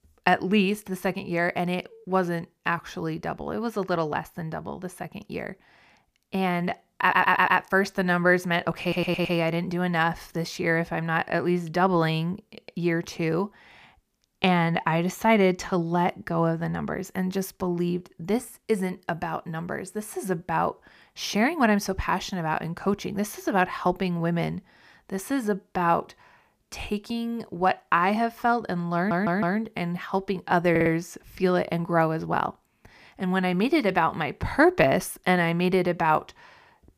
at least the second year. And it, wasn't actually double. It was a little less than double the second year. And at first the numbers meant okay, I didn't do enough this year if I'm not at least doubling year 2. And I decided to let go of the numbers and just believed this isn't about numbers. This is about sharing what I'm so passionate about in coaching. This is about helping women. This is about taking what I have felt and learned and helping others feel it and grow as well. And when I made it about my purpose and I made it about